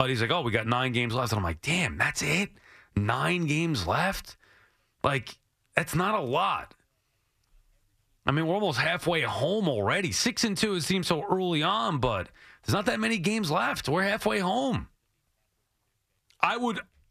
he's like, "Oh, we got nine games left." And I'm like, "Damn, that's it. Nine games left. Like that's not a lot." I mean, we're almost halfway home already. Six and two. It seems so early on, but there's not that many games left. We're halfway home. I would.